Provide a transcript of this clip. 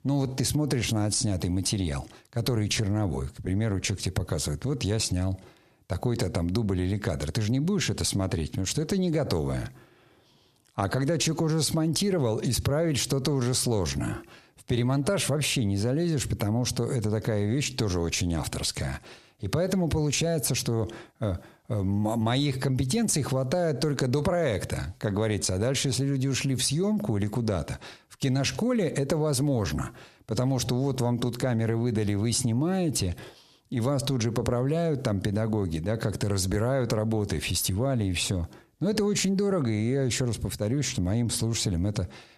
Ну, вот ты смотришь на отснятый материал, который черновой. К примеру, человек тебе показывает, вот я снял такой-то там дубль или кадр. Ты же не будешь это смотреть, потому что это не готовое. А когда человек уже смонтировал, исправить что-то уже сложно. В перемонтаж вообще не залезешь, потому что это такая вещь тоже очень авторская. И поэтому получается, что моих компетенций хватает только до проекта, как говорится. А дальше, если люди ушли в съемку или куда-то, в киношколе это возможно. Потому что вот вам тут камеры выдали, вы снимаете, и вас тут же поправляют там педагоги, да, как-то разбирают работы, фестивали и все. Но это очень дорого, и я еще раз повторюсь, что моим слушателям это